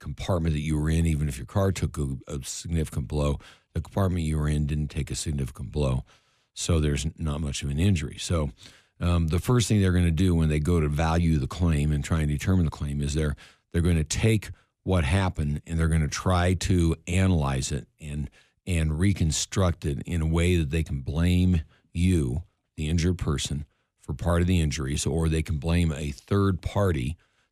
compartment that you were in, even if your car took a, a significant blow, the compartment you were in didn't take a significant blow. so there's not much of an injury. So um, the first thing they're going to do when they go to value the claim and try and determine the claim is they're they're going to take, what happened and they're gonna to try to analyze it and and reconstruct it in a way that they can blame you, the injured person, for part of the injuries, or they can blame a third party,